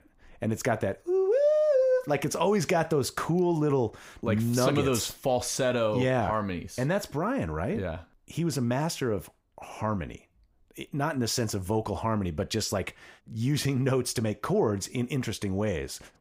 and it's got that. Like it's always got those cool little, nuggets. like some of those falsetto yeah. harmonies. And that's Brian, right? Yeah. He was a master of harmony, not in the sense of vocal harmony, but just like using notes to make chords in interesting ways,